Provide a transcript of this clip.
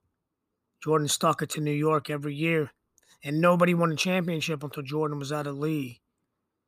Jordan stuck it to New York every year, and nobody won a championship until Jordan was out of league.